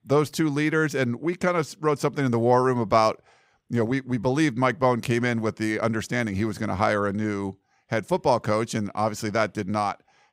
those two leaders, and we kind of wrote something in the war room about, you know, we we believed Mike Bone came in with the understanding he was going to hire a new head football coach, and obviously that did not